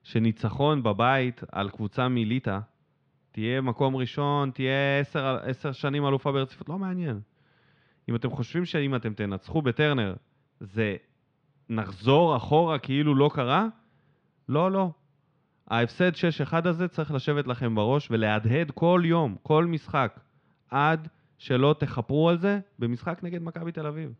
שניצחון בבית על קבוצה מליטא, תהיה מקום ראשון, תהיה עשר, עשר שנים אלופה ברציפות, לא מעניין. אם אתם חושבים שאם אתם תנצחו בטרנר, זה נחזור אחורה כאילו לא קרה? לא, לא. ההפסד 6-1 הזה צריך לשבת לכם בראש ולהדהד כל יום, כל משחק, עד... שלא תחפרו על זה במשחק נגד מכבי תל אביב.